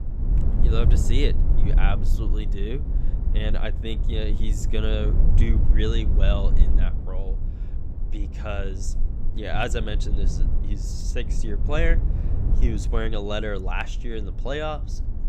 you love to see it you absolutely do and i think you know, he's going to do really well in that role because yeah as i mentioned this is he's a six-year player he was wearing a letter last year in the playoffs